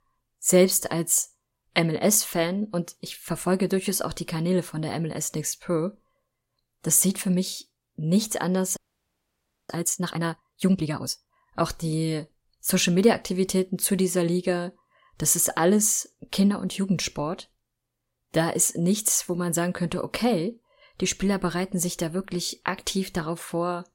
Selbst als MLS-Fan und ich verfolge durchaus auch die Kanäle von der MLS Next Pro, das sieht für mich nichts anders als nach einer Jugendliga aus. Auch die Social Media Aktivitäten zu dieser Liga, das ist alles Kinder- und Jugendsport. Da ist nichts, wo man sagen könnte, okay, die Spieler bereiten sich da wirklich aktiv darauf vor,